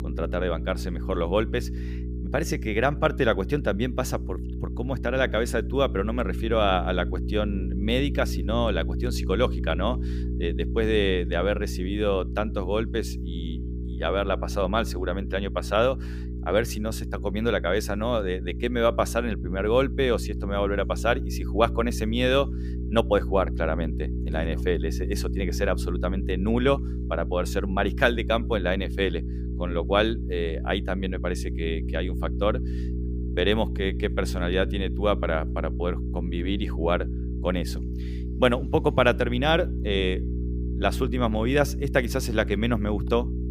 con tratar de bancarse mejor los golpes. Me parece que gran parte de la cuestión también pasa por, por cómo estará la cabeza de Tuba, pero no me refiero a, a la cuestión médica, sino la cuestión psicológica, ¿no? Eh, después de, de haber recibido tantos golpes y, y haberla pasado mal, seguramente el año pasado. A ver si no se está comiendo la cabeza ¿no? de, de qué me va a pasar en el primer golpe o si esto me va a volver a pasar. Y si jugás con ese miedo, no podés jugar claramente en claro. la NFL. Eso tiene que ser absolutamente nulo para poder ser un mariscal de campo en la NFL. Con lo cual, eh, ahí también me parece que, que hay un factor. Veremos qué personalidad tiene Túa para, para poder convivir y jugar con eso. Bueno, un poco para terminar, eh, las últimas movidas. Esta quizás es la que menos me gustó.